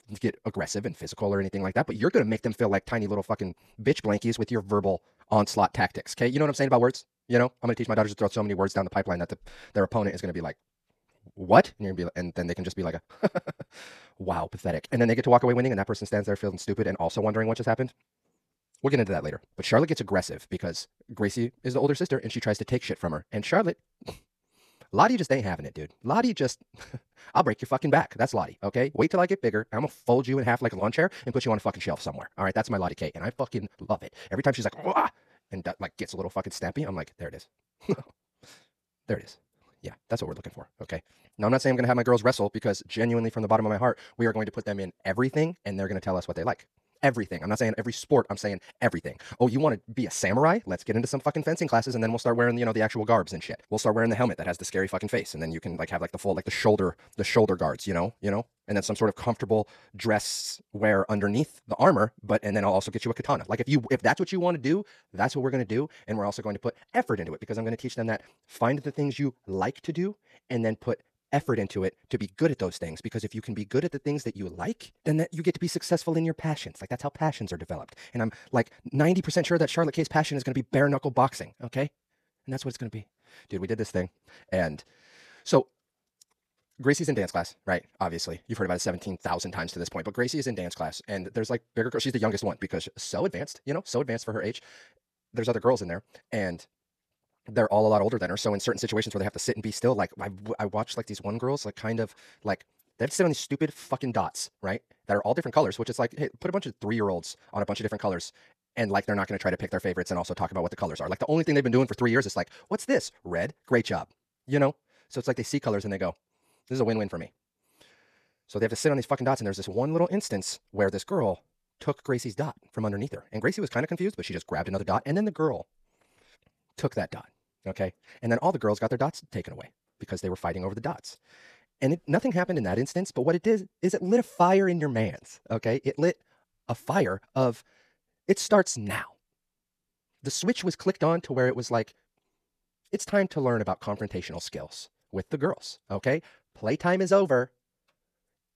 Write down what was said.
get aggressive and physical or anything like that. But you're gonna make them feel like tiny little fucking bitch blankies with your verbal onslaught tactics. Okay, you know what I'm saying about words. You know, I'm gonna teach my daughters to throw so many words down the pipeline that the their opponent is gonna be like, "What?" And you're gonna be, like, and then they can just be like a. Wow, pathetic. And then they get to walk away winning, and that person stands there feeling stupid and also wondering what just happened. We'll get into that later. But Charlotte gets aggressive because Gracie is the older sister and she tries to take shit from her. And Charlotte. Lottie just ain't having it, dude. Lottie just. I'll break your fucking back. That's Lottie. Okay. Wait till I get bigger. I'm going to fold you in half like a lawn chair and put you on a fucking shelf somewhere. All right. That's my Lottie K. And I fucking love it. Every time she's like, Wah! and that like gets a little fucking snappy, I'm like, there it is. there it is. Yeah. That's what we're looking for. Okay. Now, I'm not saying I'm going to have my girls wrestle because genuinely from the bottom of my heart, we are going to put them in everything and they're going to tell us what they like everything. I'm not saying every sport, I'm saying everything. Oh, you want to be a samurai? Let's get into some fucking fencing classes and then we'll start wearing, you know, the actual garbs and shit. We'll start wearing the helmet that has the scary fucking face and then you can like have like the full like the shoulder the shoulder guards, you know, you know, and then some sort of comfortable dress wear underneath the armor, but and then I'll also get you a katana. Like if you if that's what you want to do, that's what we're going to do and we're also going to put effort into it because i'm going to teach them that find the things you like to do and then put effort into it to be good at those things because if you can be good at the things that you like then that you get to be successful in your passions like that's how passions are developed and i'm like 90% sure that charlotte k's passion is going to be bare knuckle boxing okay and that's what it's going to be dude we did this thing and so Gracie's in dance class, right? Obviously you've heard about it 17,000 times to this point, but Gracie is in dance class and there's like bigger girls. She's the youngest one because she's so advanced, you know, so advanced for her age. There's other girls in there and they're all a lot older than her. So in certain situations where they have to sit and be still, like I, I watched like these one girls, like kind of like they have to sit on these stupid fucking dots, right? That are all different colors, which it's like, hey, put a bunch of three year olds on a bunch of different colors. And like, they're not going to try to pick their favorites and also talk about what the colors are. Like, the only thing they've been doing for three years is like, what's this? Red. Great job. You know? So it's like they see colors and they go, this is a win win for me. So they have to sit on these fucking dots. And there's this one little instance where this girl took Gracie's dot from underneath her. And Gracie was kind of confused, but she just grabbed another dot and then the girl took that dot. Okay? And then all the girls got their dots taken away because they were fighting over the dots. And it nothing happened in that instance, but what it did is it lit a fire in your man's, okay? It lit a fire of it starts now. The switch was clicked on to where it was like it's time to learn about confrontational skills with the girls. Okay? Playtime is over.